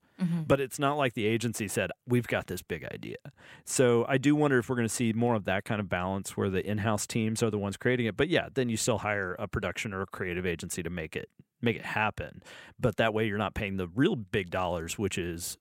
Mm-hmm. But it's not like the agency said we've got this big idea. So I do wonder if we're going to see more of that kind of balance where the in-house teams are the ones creating it. But yeah, then you still hire a production or a creative agency to make it make it happen. But that way, you're not paying the real big dollars, which is